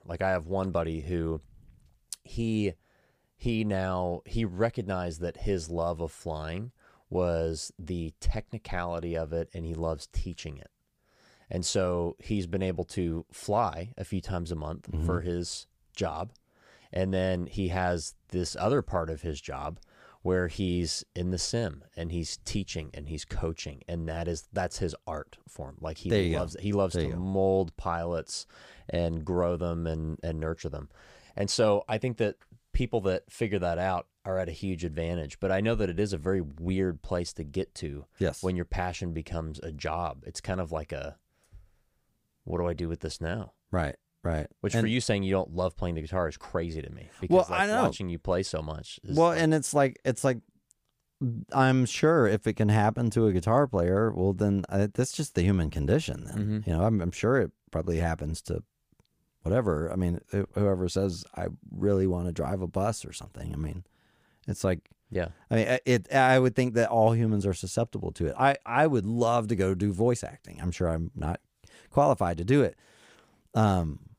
Like I have one buddy who he he now he recognized that his love of flying was the technicality of it and he loves teaching it. And so he's been able to fly a few times a month mm-hmm. for his job and then he has this other part of his job where he's in the sim and he's teaching and he's coaching and that is that's his art form like he loves go. he loves there to go. mold pilots and grow them and, and nurture them and so i think that people that figure that out are at a huge advantage but i know that it is a very weird place to get to yes. when your passion becomes a job it's kind of like a what do i do with this now right Right, which and, for you saying you don't love playing the guitar is crazy to me. because well, like, I am watching you play so much. Is well, fun. and it's like it's like I'm sure if it can happen to a guitar player, well, then uh, that's just the human condition. Then. Mm-hmm. you know, I'm, I'm sure it probably happens to whatever. I mean, whoever says I really want to drive a bus or something. I mean, it's like yeah. I mean, it. I would think that all humans are susceptible to it. I I would love to go do voice acting. I'm sure I'm not qualified to do it. Um.